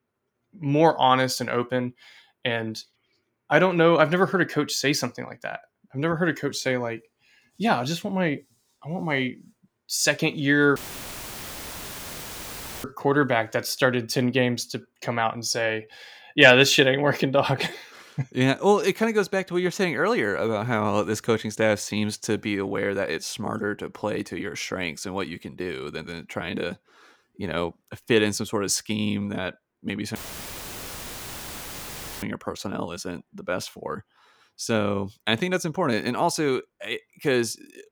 more honest and open and i don't know i've never heard a coach say something like that i've never heard a coach say like yeah i just want my i want my Second year quarterback that started 10 games to come out and say, Yeah, this shit ain't working, dog. yeah, well, it kind of goes back to what you're saying earlier about how this coaching staff seems to be aware that it's smarter to play to your strengths and what you can do than, than trying to, you know, fit in some sort of scheme that maybe some of your personnel isn't the best for. So I think that's important. And also, because